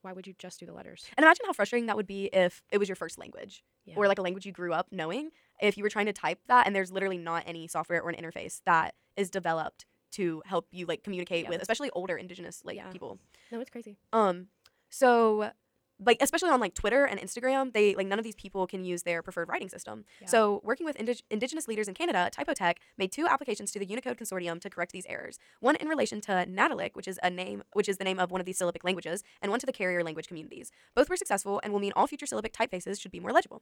Why would you just do the letters? And imagine how frustrating that would be if it was your first language, yeah. or like a language you grew up knowing. If you were trying to type that and there's literally not any software or an interface that. Is developed to help you like communicate yeah, with especially older Indigenous like yeah. people. No, it's crazy. Um, so, like especially on like Twitter and Instagram, they like none of these people can use their preferred writing system. Yeah. So, working with Indig- Indigenous leaders in Canada, TypoTech made two applications to the Unicode Consortium to correct these errors. One in relation to Natalic, which is a name which is the name of one of these syllabic languages, and one to the carrier language communities. Both were successful and will mean all future syllabic typefaces should be more legible.